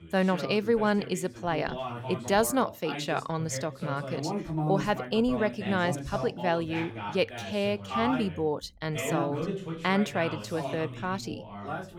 though not everyone is a player. It does not feature on the stock market or have any recognised public value, yet care can be bought and sold and traded to a third party.